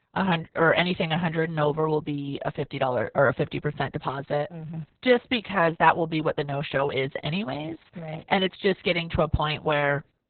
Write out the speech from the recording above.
a hundred or anything a hundred and over will be a fifty dollar or a fifty percent deposit, mm-hmm. just because that will be what the no show is, anyways. Right. And it's just getting to a point where,